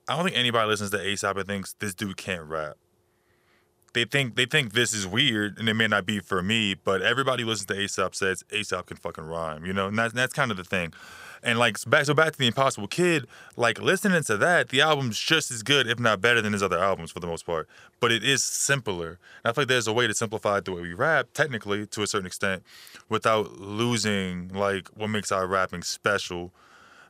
i don't think anybody listens to asap and thinks this dude can't rap they think they think this is weird and it may not be for me but everybody who listens to asap says asap can fucking rhyme you know and that, that's kind of the thing and like so back, so back to the Impossible Kid. Like listening to that, the album's just as good, if not better, than his other albums for the most part. But it is simpler. And I feel like there's a way to simplify the way we rap, technically, to a certain extent, without losing like what makes our rapping special.